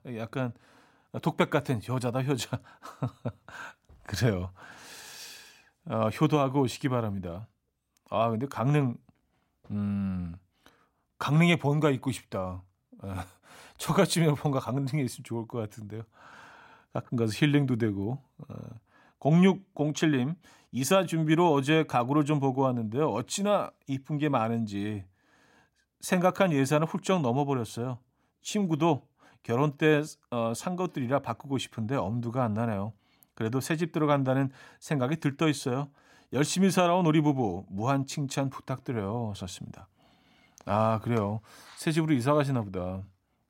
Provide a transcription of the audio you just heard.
약간 독백 같은 효자다 효자. 그래요. 어, 효도하고 오시기 바랍니다. 아, 근데 강릉, 음, 강릉에 본가 있고 싶다. 저같이 본가 강릉에 있으면 좋을 것 같은데요. 가끔 가서 힐링도 되고. 어. 0607님, 이사 준비로 어제 가구를 좀 보고 왔는데요. 어찌나 이쁜 게 많은지. 생각한 예산을 훌쩍 넘어 버렸어요. 친구도 결혼 때산 것들이라 바꾸고 싶은데 엄두가 안 나네요. 그래도 새집 들어간다는 생각이 들떠 있어요. 열심히 살아온 우리 부부, 무한 칭찬 부탁드려요. 썼습니다. 아, 그래요. 새 집으로 이사 가시나 보다.